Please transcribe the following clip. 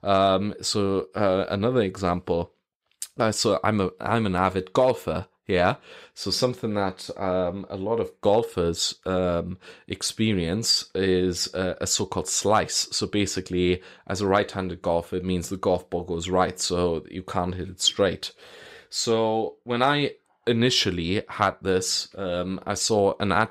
so uh, another example. Uh, so I'm a I'm an avid golfer. here. Yeah? So something that um, a lot of golfers um, experience is a, a so-called slice. So basically, as a right-handed golfer, it means the golf ball goes right, so you can't hit it straight. So when I initially had this um, i saw an